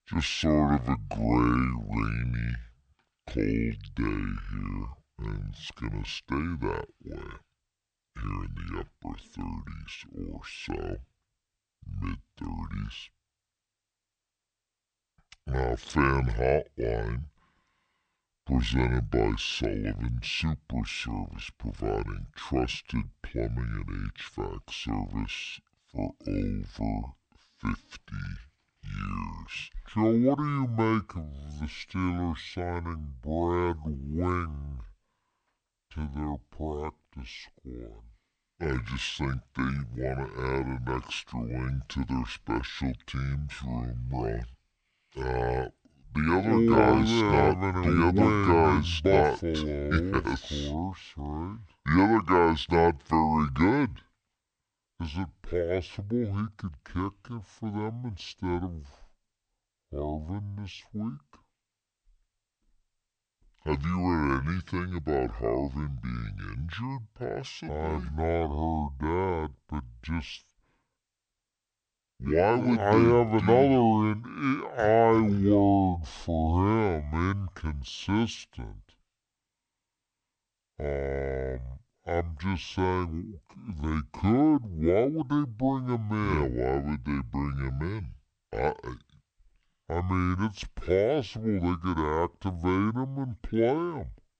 a gray rainy cold day here and it's going to stay that way here in the upper 30s or so mid 30s fan hotline presented by sullivan super service providing trusted plumbing and hvac service for over 50 years joe what do you make of the steelers signing brad wing to their practice squad i just think they want to add an extra wing to their special teams room run uh, the other oh, guy's not the other guy's not, Buffalo, not yes. of course right the other guy's not very good is it possible he could kick it for them instead of Harvin this week? Have you read anything about Harvin being injured possibly? I've not heard that but just why would I they have do in, I have another i word for him inconsistent. Um, I'm just saying they could why would they bring him in? Yeah, why would they bring him in? I I mean it's possible they could activate him and play him.